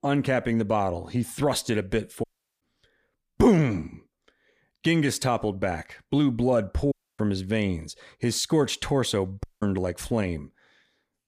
Uncapping the bottle, he thrust it a bit forward. Boom! Genghis toppled back. Blue blood poured from his veins. His scorched torso burned like flame.